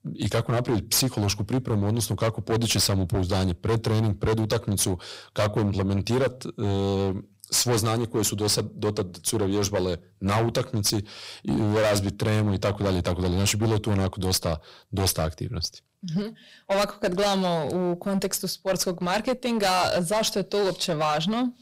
i kako napraviti psihološku pripremu, odnosno kako podići samopouzdanje pred trening, pred utakmicu, kako implementirati svoje svo znanje koje su do, sad, do tad cure vježbale na utakmici, i razbiti tremu i tako dalje i tako dalje. Znači bilo je tu onako dosta, dosta aktivnosti. Uh-huh. Ovako kad gledamo u kontekstu sportskog marketinga, zašto je to uopće važno?